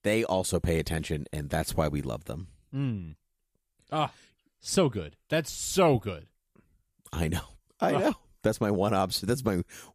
they also pay attention and that's why we love them. Mm. Ah so good. That's so good. I know. I know uh, that's my one ob- That's my